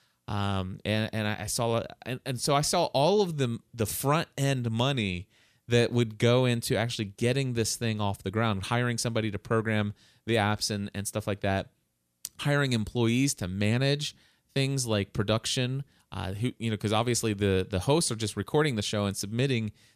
Um, and, and I saw and, and so I saw all of the the front end money that would go into actually getting this thing off the ground, hiring somebody to program the apps and, and stuff like that, hiring employees to manage things like production uh, who, you know because obviously the, the hosts are just recording the show and submitting